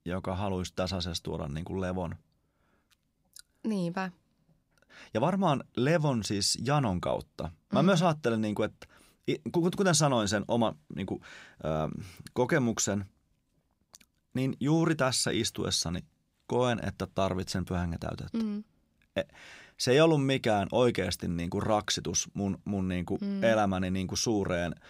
joka haluaisi tasaisesti tuolla niin levon? Niinpä. Ja varmaan levon siis janon kautta. Mä mm-hmm. myös ajattelen, niin kuin, että kuten sanoin sen oman niin kuin, äh, kokemuksen, niin juuri tässä istuessani koen, että tarvitsen pyhänketäytettä. Mm. Mm-hmm. Se ei ollut mikään oikeasti niinku raksitus mun, mun niinku mm. elämäni niinku suureen